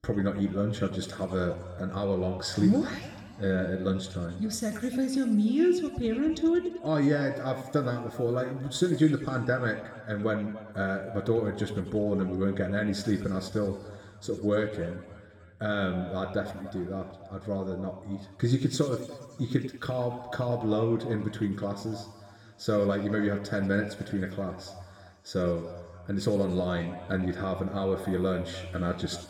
probably not eat lunch. I'd just have a an hour long sleep what? Uh, at lunchtime. You sacrifice your meals for parenthood? Oh yeah, I've done that before. Like certainly during the pandemic, and when uh, my daughter had just been born, and we weren't getting any sleep, and I was still sort of working, um, I'd definitely do that. I'd rather not eat because you could sort of. You could carb carb load in between classes, so like you maybe have ten minutes between a class, so and it's all online, and you'd have an hour for your lunch, and I'd just